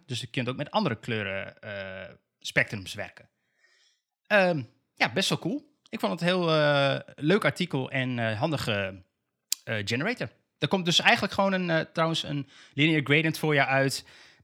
Dus je kunt ook met andere kleuren uh, spectrums werken. Um, ja, best wel cool. Ik vond het een heel uh, leuk artikel en uh, handige uh, generator. Er komt dus eigenlijk gewoon een, uh, trouwens een linear gradient voor je uit.